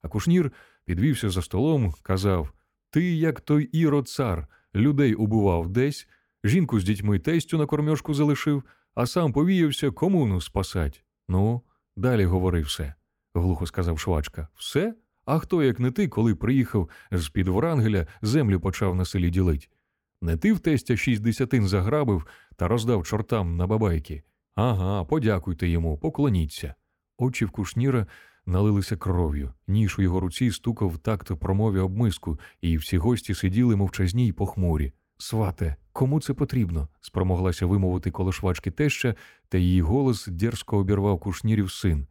А кушнір підвівся за столом, казав: Ти, як той іроцар, цар, людей убував десь, жінку з дітьми тестю на кормьошку залишив. А сам повіявся комуну спасать. Ну, далі говори все, глухо сказав швачка. Все? А хто як не ти, коли приїхав з-під Врангеля, землю почав на селі ділить? Не ти в тестя шість десятин заграбив та роздав чортам на бабайки. Ага, подякуйте йому, поклоніться. Очі в кушніра налилися кров'ю. Ніж у його руці стукав такт промові обмиску, і всі гості сиділи мовчазні й похмурі. «Свате!» Кому це потрібно? спромоглася вимовити коло швачки теща, та її голос дерзко обірвав кушнірів син.